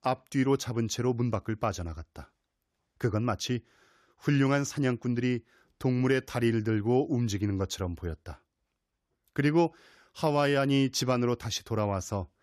앞뒤로 잡은 채로 문 밖을 빠져나갔다. 그건 마치 훌륭한 사냥꾼들이 동물의 다리를 들고 움직이는 것처럼 보였다. 그리고 하와이안이 집 안으로 다시 돌아와서